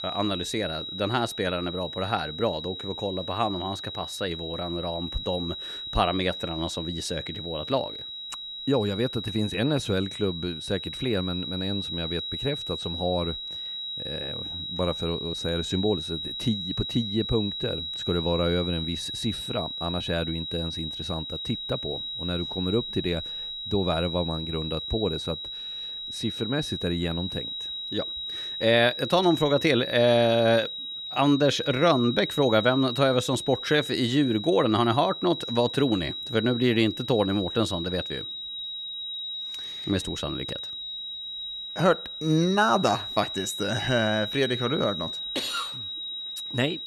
analyserar. Den här spelaren är bra på det här, bra då åker vi och kollar på han om han ska passa i våran ram på de parametrarna som vi söker till vårat lag. Ja, jag vet att det finns en SHL-klubb, säkert fler, men, men en som jag vet bekräftat som har, eh, bara för att säga det symboliskt, tio, på tio punkter ska det vara över en viss siffra. Annars är du inte ens intressant att titta på. Och när du kommer upp till det, då vad man grundat på det. Så att siffermässigt är det genomtänkt. Ja. Eh, jag tar någon fråga till. Eh, Anders Rönnbäck frågar, vem tar över som sportchef i Djurgården? Har ni hört något? Vad tror ni? För nu blir det inte Tony sån, det vet vi ju. Med stor sannolikhet. Hört nada faktiskt. Fredrik, har du hört något? Nej,